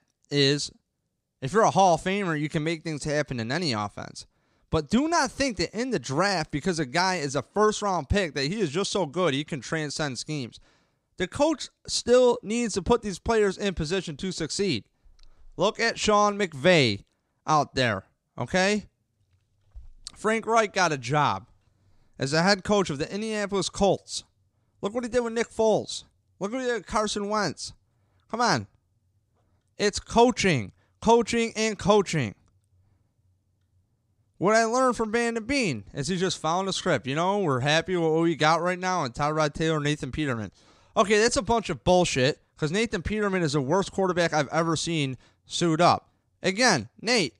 is if you're a Hall of Famer, you can make things happen in any offense. But do not think that in the draft, because a guy is a first-round pick, that he is just so good he can transcend schemes. The coach still needs to put these players in position to succeed. Look at Sean McVay out there, okay? Frank Wright got a job as the head coach of the Indianapolis Colts. Look what he did with Nick Foles. Look what he did with Carson Wentz. Come on. It's coaching. Coaching and coaching. What I learned from Band and Bean is he just found a script, you know, we're happy with what we got right now and Tyrod Rod Taylor, Nathan Peterman. Okay, that's a bunch of bullshit, because Nathan Peterman is the worst quarterback I've ever seen sued up. Again, Nate,